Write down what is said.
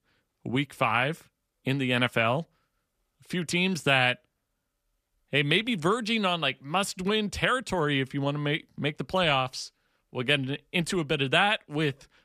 week 5 in the NFL. A few teams that hey, maybe verging on like must-win territory if you want to make make the playoffs. We'll get into a bit of that with